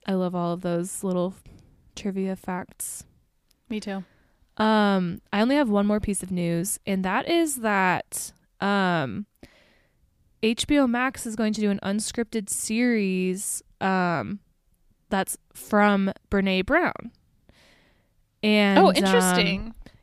I love all of those little trivia facts. Me too. Um, I only have one more piece of news, and that is that um HBO Max is going to do an unscripted series um that's from Brené Brown. And Oh, interesting. Um,